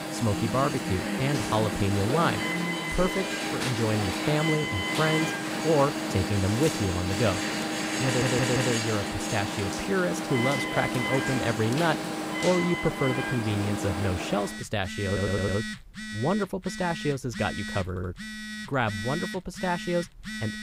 smoky barbecue, and jalapeno lime, perfect for enjoying with family and friends or taking them with you on the go. Whether you're a pistachio purist who loves cracking open every nut or you prefer the convenience of no shells pistachios, Wonderful Pistachios has got you covered. Grab Wonderful Pistachios and